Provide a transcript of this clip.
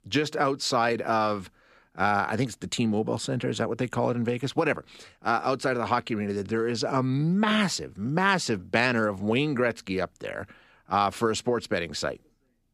just outside of, uh, I think it's the T-Mobile Center. Is that what they call it in Vegas? Whatever. Uh, outside of the hockey arena. There is a massive, massive banner of Wayne Gretzky up there uh, for a sports betting site.